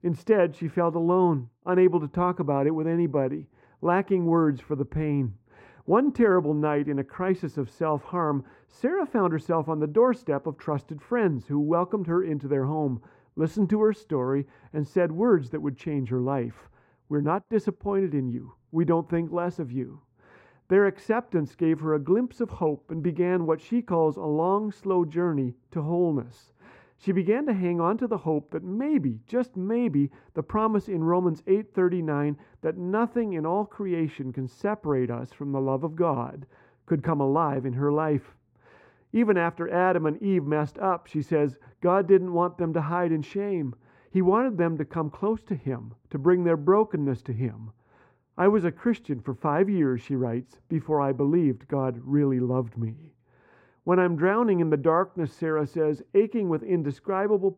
Instead, she felt alone, unable to talk about it with anybody, lacking words for the pain. One terrible night, in a crisis of self harm, Sarah found herself on the doorstep of trusted friends who welcomed her into their home, listened to her story, and said words that would change her life We're not disappointed in you. We don't think less of you their acceptance gave her a glimpse of hope and began what she calls a long slow journey to wholeness she began to hang on to the hope that maybe just maybe the promise in romans 8:39 that nothing in all creation can separate us from the love of god could come alive in her life even after adam and eve messed up she says god didn't want them to hide in shame he wanted them to come close to him to bring their brokenness to him I was a Christian for five years, she writes, before I believed God really loved me. When I'm drowning in the darkness, Sarah says, aching with indescribable